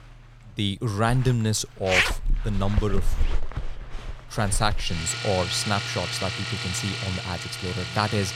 the randomness of the number of transactions or snapshots that people can see on the ads explorer. that is,